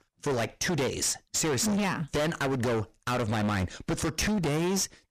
for like two days. Seriously. Yeah. Then I would go. Out of my mind. But for two days,